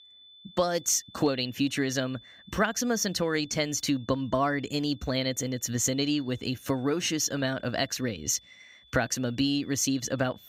But, quoting Futurism, Proxima Centauri tends to bombard any planets in its vicinity with a ferocious amount of X rays. Proxima B receives about